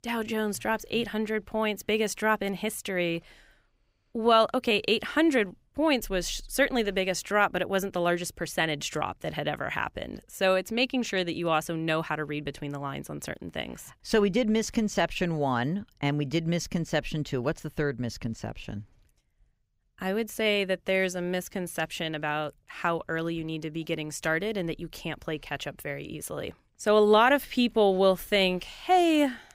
Dow Jones drops 800 points biggest drop in history. Well, okay, 800 800- Points was sh- certainly the biggest drop, but it wasn't the largest percentage drop that had ever happened. So it's making sure that you also know how to read between the lines on certain things. So we did misconception one and we did misconception two. What's the third misconception? I would say that there's a misconception about how early you need to be getting started and that you can't play catch up very easily. So a lot of people will think, hey,